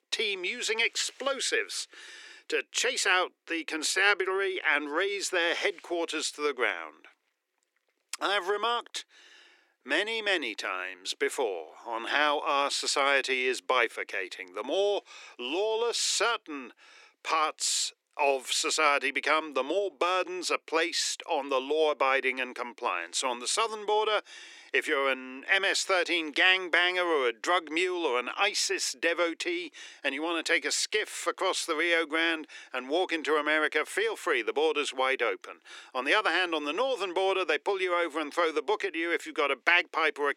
team using explosives. To chase out the constabulary and raise their headquarters to the ground. I have remarked many, many times before on how our society is bifurcating. The more lawless certain parts of society become, the more burdens are placed on the law abiding and compliance. So on the southern border, if you're an MS-13 gangbanger or a drug mule or an ISIS devotee and you want to take a skiff across the Rio Grande and walk into America, feel free. The border's wide open. On the other hand, on the northern border, they pull you over and throw the book at you if you've got a bagpipe or a